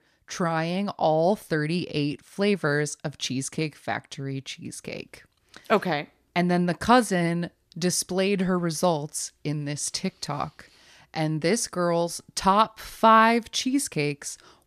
trying all 38 flavors of cheesecake factory cheesecake okay. and then the cousin displayed her results in this tiktok and this girl's top five cheesecakes